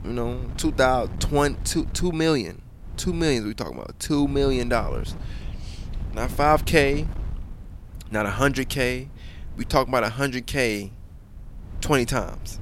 you know, two thousand twenty two two million. Two millions we talking about. Two million dollars. Not five K, not a hundred K. We talk about a hundred K twenty times.